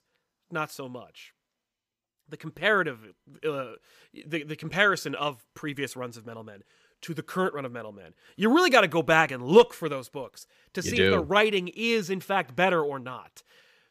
not so much the comparative uh, the the comparison of previous runs of metal men to the current run of metal men you really got to go back and look for those books to you see do. if the writing is in fact better or not